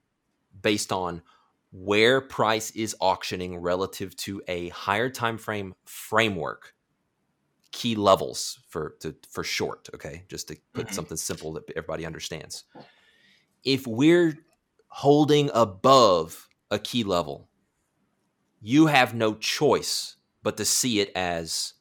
based on where price is auctioning relative to a higher time frame framework. Key levels for to, for short. Okay, just to put mm-hmm. something simple that everybody understands. If we're Holding above a key level, you have no choice but to see it as